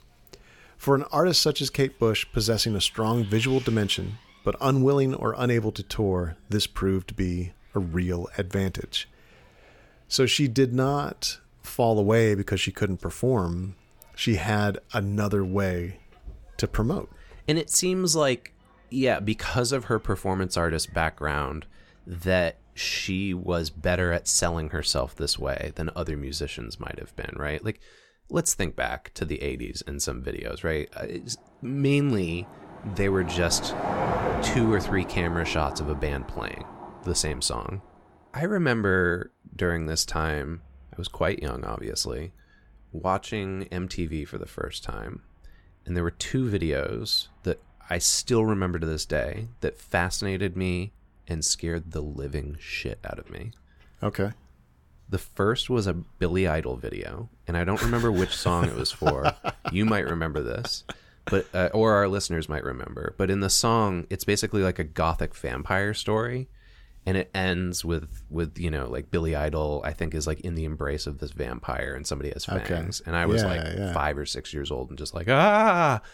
For an artist such as Kate Bush, possessing a strong visual dimension but unwilling or unable to tour, this proved to be a real advantage. So, she did not. Fall away because she couldn't perform, she had another way to promote. And it seems like, yeah, because of her performance artist background, that she was better at selling herself this way than other musicians might have been, right? Like, let's think back to the 80s and some videos, right? It's mainly, they were just two or three camera shots of a band playing the same song. I remember during this time. I was quite young obviously watching MTV for the first time and there were two videos that I still remember to this day that fascinated me and scared the living shit out of me okay the first was a Billy Idol video and I don't remember which song it was for you might remember this but uh, or our listeners might remember but in the song it's basically like a gothic vampire story and it ends with with you know like Billy Idol I think is like in the embrace of this vampire and somebody has fangs okay. and I was yeah, like yeah. five or six years old and just like ah